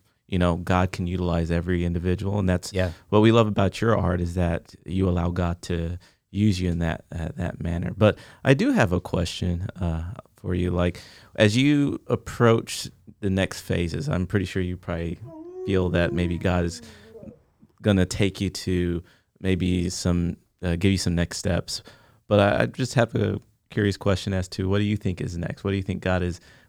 you know god can utilize every individual and that's yeah what we love about your art is that you allow god to Use you in that uh, that manner, but I do have a question uh, for you. Like, as you approach the next phases, I'm pretty sure you probably feel that maybe God is going to take you to maybe some uh, give you some next steps. But I, I just have a curious question as to what do you think is next? What do you think God is